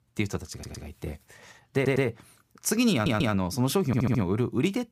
ていう人たちがいてで次にあのその商品を売る売り手